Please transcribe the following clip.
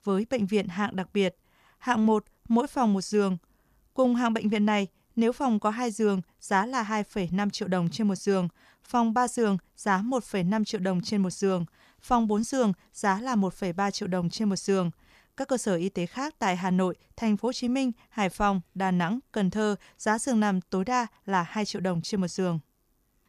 với bệnh viện hạng đặc biệt, hạng 1 mỗi phòng một giường. Cùng hàng bệnh viện này nếu phòng có 2 giường, giá là 2,5 triệu đồng trên một giường, phòng 3 giường giá 1,5 triệu đồng trên một giường, phòng 4 giường giá là 1,3 triệu đồng trên một giường. Các cơ sở y tế khác tại Hà Nội, Thành phố Hồ Chí Minh, Hải Phòng, Đà Nẵng, Cần Thơ, giá giường nằm tối đa là 2 triệu đồng trên một giường.